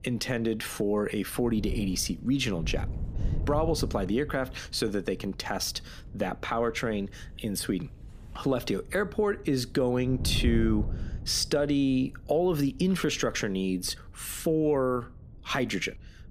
intended for a 40 to 80 seat regional jet Bra will supply the aircraft so that they can test that powertrain in Sweden. Haleftio Airport is going to study all of the infrastructure needs for hydrogen.